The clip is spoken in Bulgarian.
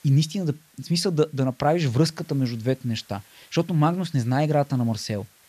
и наистина да, в смисъл да, да направиш връзката между двете неща. Защото Магнус не знае играта на Марсел.